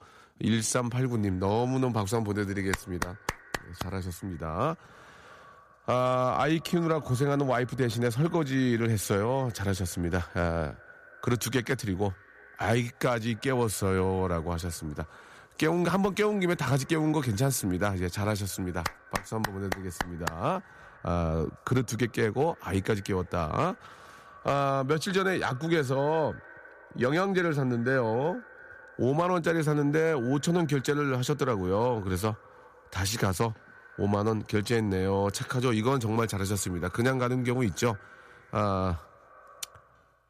1389님 너무너무 박수 한번 보내드리겠습니다. 예, 잘하셨습니다. 아, 아이 키우느라 고생하는 와이프 대신에 설거지를 했어요. 잘하셨습니다. 아, 그릇 두개 깨뜨리고 아이까지 깨웠어요라고 하셨습니다. 깨운 한번 깨운 김에 다 같이 깨운 거 괜찮습니다. 이제 잘하셨습니다. 박수 한번 보내드리겠습니다. 아, 그릇 두개 깨고 아이까지 깨웠다. 아, 며칠 전에 약국에서 영양제를 샀는데요. 5만 원짜리 샀는데 5천 원 결제를 하셨더라고요. 그래서 다시 가서. 5만원 결제했네요. 착하죠. 이건 정말 잘하셨습니다. 그냥 가는 경우 있죠. 아~